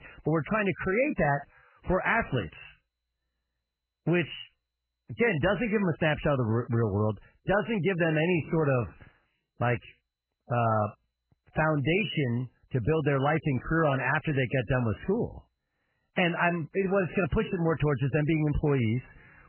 but we're trying to create that for athletes, which again doesn't give them a snapshot of the real world, doesn't give them any sort of like uh foundation to build their life and career on after they get done with school, and I'm what it's going to push it more towards is them being employees,